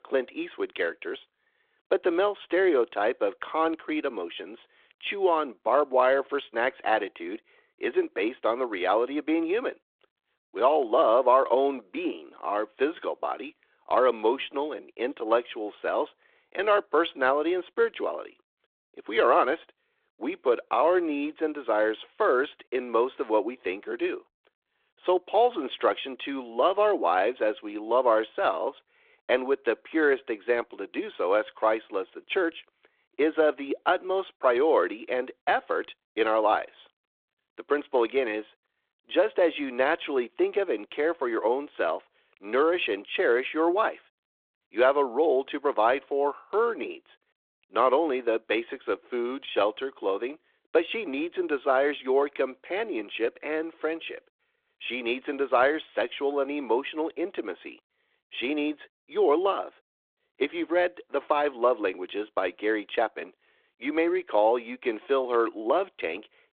Clint Eastwood characters. But the male stereotype of concrete emotions, chew on barbed wire for snacks attitude isn't based on the reality of being human. We all love our own being, our physical body, our emotional and intellectual selves, and our personality and spirituality. If we are honest, we put our needs and desires first in most of what we think or do. So, Paul's instruction to love our wives as we love ourselves, and with the purest example to do so as Christ loves the church, is of the utmost priority and effort in our lives. The principle again is. Just as you naturally think of and care for your own self, nourish and cherish your wife. You have a role to provide for her needs. Not only the basics of food, shelter, clothing, but she needs and desires your companionship and friendship. She needs and desires sexual and emotional intimacy. She needs your love. If you've read The Five Love Languages by Gary Chapman, you may recall you can fill her love tank